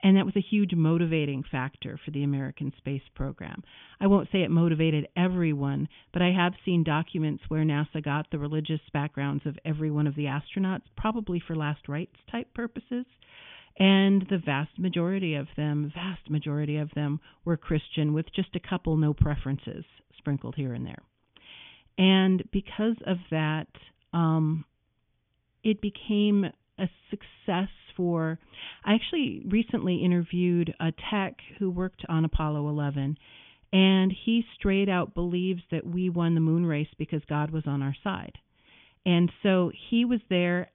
And that was a huge motivating factor for the American space program. I won't say it motivated everyone, but I have seen documents where NASA got the religious backgrounds of every one of the astronauts, probably for last rites type purposes. And the vast majority of them, vast majority of them, were Christian with just a couple no preferences sprinkled here and there. And because of that, um, it became. A success for, I actually recently interviewed a tech who worked on Apollo 11, and he straight out believes that we won the moon race because God was on our side. And so he was there